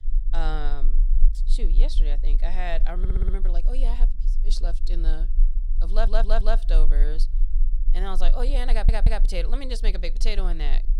um shoot yesterday i think i had i remember like oh yeah i have a piece of fish left in the of leftovers and i was like oh yeah and i got potato let me just make a baked potato in that